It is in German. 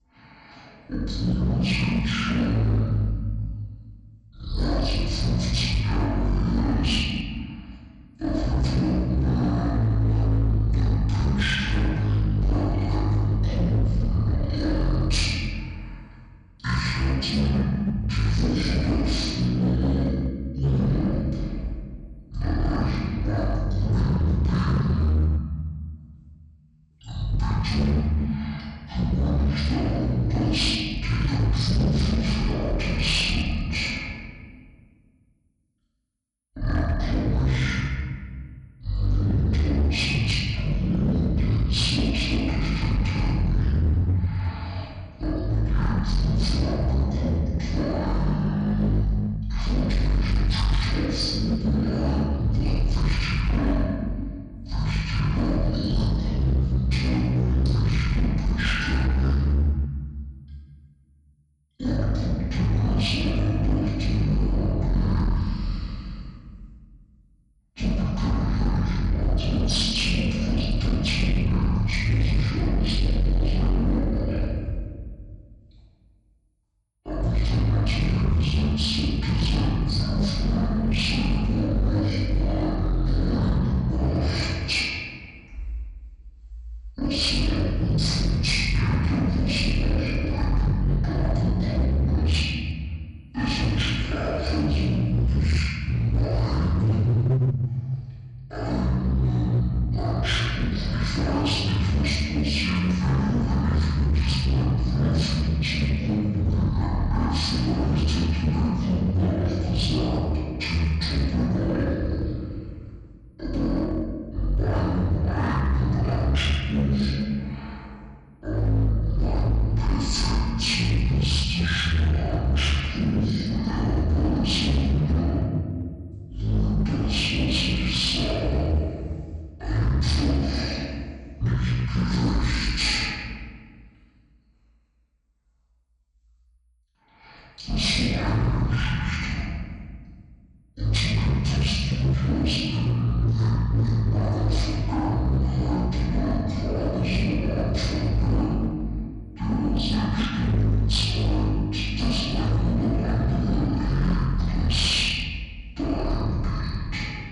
obwohl das jetzt schon weiß nicht 15 Jahre her ist. Auf jeden Fall hatten wir einen, einen Pitch Termin bei einem Kunden und ich hatte die Woche davor Urlaub. Und dann habe ich meinen Kollegen gebeten, bitte kümmere dich darum, dass die Entwürfe fertig sind. Und dann komme ich Montags ins Büro und Dienstags hatte ich den Termin, habe mir die Entwürfe angeguckt, weil ich wollte mich natürlich darauf vorbereiten, war ein wichtiger, wichtiger Neukundentermin, wichtiger Pitchtermin und guckte mir das an und dachte, ja, nee, damit kann ich ja nicht im Ansatz zur Präsentation gehen, das muss ich alles nochmal selber machen. Hab mich dann also hingesetzt, habe diese Entwürfe selber nochmal neu gemacht, was dann auch gut funktioniert hat, was dann auch am Ende gut angekommen ist. Es entsprach also nicht meinem eigenen Anspruch. Ich weiß nicht, was passiert wäre, wenn ich mit diesen Entwürfen zum Kunden gegangen wäre. Vielleicht hätte der Kunde auch gesagt, tipptopp in Ordnung. Aber meinem eigenen Anspruch, ähm, meinem perfektionistischen Anspruch, ja, da ist er wieder, wurde das, was ich sah, einfach nicht gerecht. Das ist so eine Geschichte. Und so gibt es durchaus in, in, in meiner Vergangenheit oder gerade so am Anfang der, der selbständigen Zeit das ein oder andere Erlebnis dahingehend.